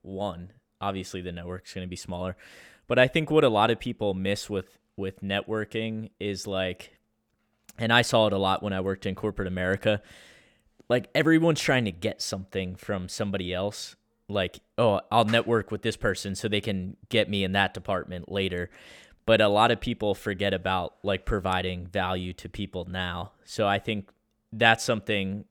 one, obviously the network's going to be smaller. But I think what a lot of people miss with with networking is like and I saw it a lot when I worked in corporate America, like everyone's trying to get something from somebody else. Like, oh, I'll network with this person so they can get me in that department later but a lot of people forget about like providing value to people now. So I think that's something